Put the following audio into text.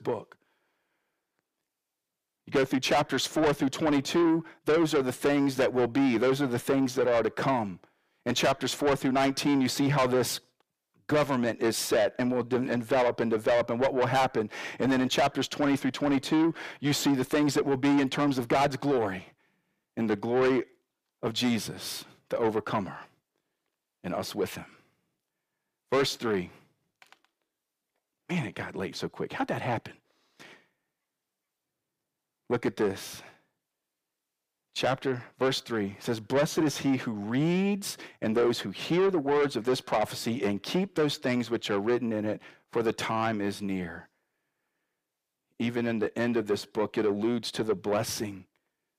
book. You go through chapters 4 through 22, those are the things that will be, those are the things that are to come. In chapters 4 through 19, you see how this government is set and will envelop and develop and what will happen. And then in chapters 20 through 22, you see the things that will be in terms of God's glory and the glory of Jesus, the overcomer, and us with him. Verse three. Man, it got late so quick. How'd that happen? Look at this. Chapter verse three it says, Blessed is he who reads and those who hear the words of this prophecy and keep those things which are written in it, for the time is near. Even in the end of this book, it alludes to the blessing